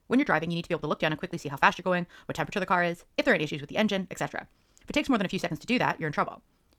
when you're driving, you need to be able to look down and quickly see how fast you're going, what temperature the car is, if there are any issues with the engine, etc. If it takes more than a few seconds to do that, you're in trouble.